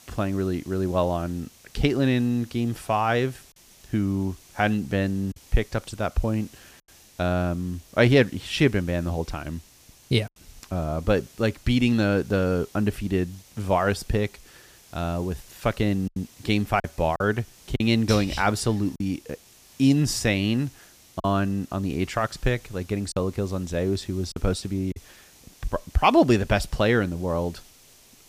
playing really really well on caitlyn in game five who hadn't been picked up to that point um i had, she'd had been banned the whole time yeah uh but like beating the the undefeated varus pick uh with fucking game five bard king going absolutely insane on, on the Atrox pick, like getting solo kills on Zeus, who was supposed to be pr- probably the best player in the world,